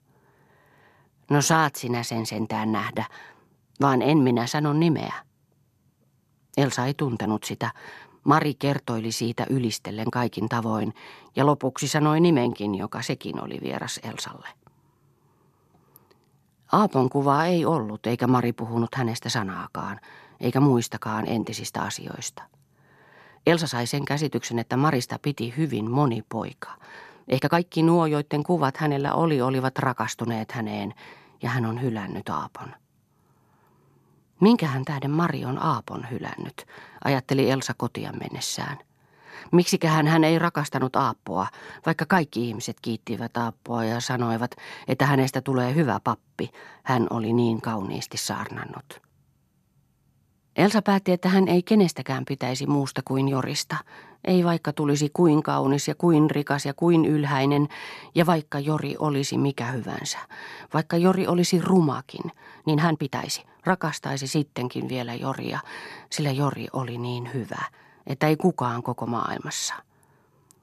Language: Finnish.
No saat sinä sen sentään nähdä vaan en minä sano nimeä. Elsa ei tuntenut sitä. Mari kertoili siitä ylistellen kaikin tavoin ja lopuksi sanoi nimenkin, joka sekin oli vieras Elsalle. Aapon kuvaa ei ollut eikä Mari puhunut hänestä sanaakaan eikä muistakaan entisistä asioista. Elsa sai sen käsityksen, että Marista piti hyvin moni poika. Ehkä kaikki nuo, joiden kuvat hänellä oli, olivat rakastuneet häneen ja hän on hylännyt Aapon. Minkähän tähden Marion Aapon hylännyt, ajatteli Elsa kotia mennessään. Miksikähän hän ei rakastanut Aappoa, vaikka kaikki ihmiset kiittivät Aappoa ja sanoivat, että hänestä tulee hyvä pappi. Hän oli niin kauniisti saarnannut. Elsa päätti, että hän ei kenestäkään pitäisi muusta kuin Jorista. Ei vaikka tulisi kuin kaunis ja kuin rikas ja kuin ylhäinen, ja vaikka Jori olisi mikä hyvänsä. Vaikka Jori olisi rumakin, niin hän pitäisi rakastaisi sittenkin vielä Joria sillä Jori oli niin hyvä että ei kukaan koko maailmassa.